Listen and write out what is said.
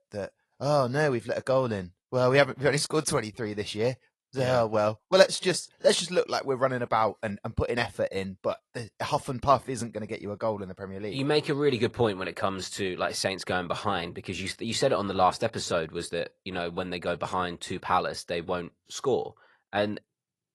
that, oh no, we've let a goal in. Well, we haven't we only scored 23 this year. Yeah, well, well, let's just let's just look like we're running about and, and putting effort in, but the huff and puff isn't going to get you a goal in the Premier League. You make a really good point when it comes to like Saints going behind, because you you said it on the last episode was that you know when they go behind to Palace they won't score, and